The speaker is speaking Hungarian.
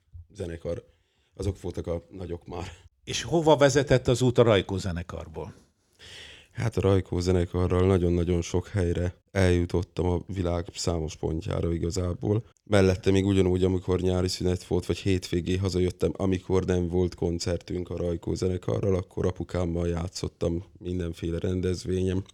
zenekar, azok voltak a nagyok már. És hova vezetett az út a Rajko zenekarból? Hát a Rajkó zenekarral nagyon-nagyon sok helyre eljutottam a világ számos pontjára igazából. Mellette még ugyanúgy, amikor nyári szünet volt, vagy hétvégé hazajöttem, amikor nem volt koncertünk a Rajkó akkor apukámmal játszottam mindenféle rendezvényem.